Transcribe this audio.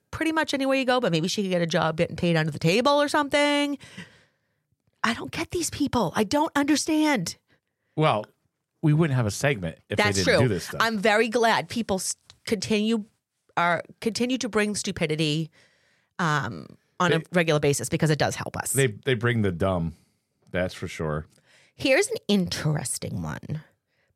pretty much anywhere you go, but maybe she could get a job getting paid under the table or something. I don't get these people. I don't understand. Well, we wouldn't have a segment if that's they didn't true. do this stuff. I'm very glad people continue, are, continue to bring stupidity um, on they, a regular basis because it does help us. They, they bring the dumb. That's for sure. Here's an interesting one.